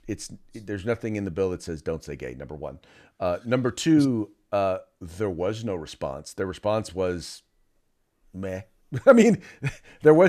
it's there's nothing in the bill that says "Don't Say Gay." Number one. Uh, number two, uh, there was no response. Their response was, "Meh." I mean, there was.